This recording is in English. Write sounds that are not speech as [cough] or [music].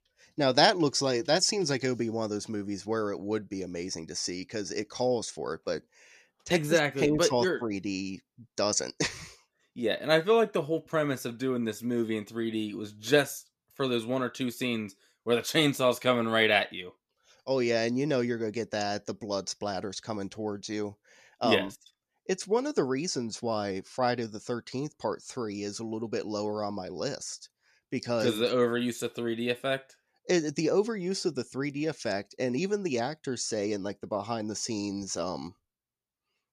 Now, that looks like that seems like it would be one of those movies where it would be amazing to see because it calls for it, but. Exactly. Chainsaw 3D doesn't. [laughs] Yeah, and I feel like the whole premise of doing this movie in 3D was just for those one or two scenes where the chainsaw's coming right at you. Oh, yeah, and you know you're going to get that, the blood splatter's coming towards you. Um, Yes. It's one of the reasons why Friday the 13th part three is a little bit lower on my list because of the overuse of 3D effect, it, the overuse of the 3D effect, and even the actors say in like the behind the scenes, um,